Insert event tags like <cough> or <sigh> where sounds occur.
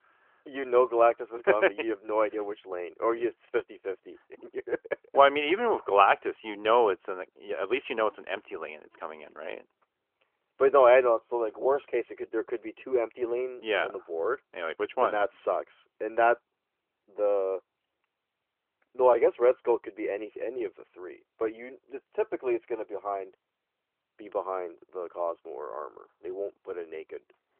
You know Galactus is coming. You have no <laughs> idea which lane, or it's 50-50. <laughs> well, I mean, even with Galactus, you know it's an at least you know it's an empty lane. It's coming in, right? But no, I know. So like, worst case, it could, there could be two empty lanes yeah. on the board. Yeah, like which one? And that sucks. And that the no, I guess Red Skull could be any any of the three. But you typically it's going to be behind be behind the Cosmo or armor. They won't put a naked